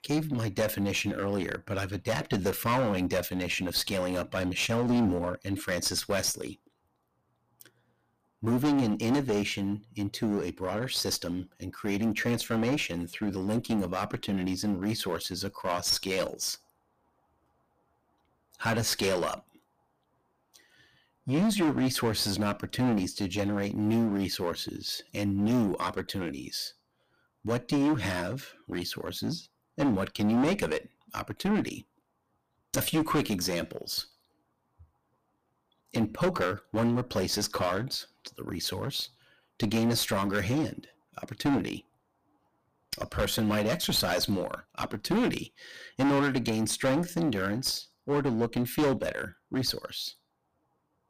gave my definition earlier, but I've adapted the following definition of scaling up by Michelle Lee Moore and Francis Wesley. Moving an innovation into a broader system and creating transformation through the linking of opportunities and resources across scales. How to scale up. Use your resources and opportunities to generate new resources and new opportunities. What do you have? Resources. And what can you make of it? Opportunity. A few quick examples In poker, one replaces cards. To the resource to gain a stronger hand, opportunity. A person might exercise more, opportunity, in order to gain strength, endurance, or to look and feel better, resource.